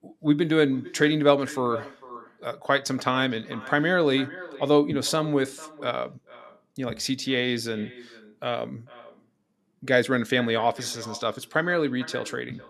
been doing trading development for uh, quite some time and, and primarily although you know some with uh, you know like Ctas and um, guys running family offices and stuff it's primarily retail trading